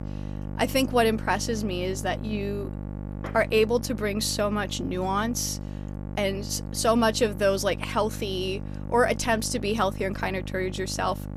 I think what impresses me is that you are able to bring so much nuance and so much of those like healthy or attempts to be healthier and kinder towards yourself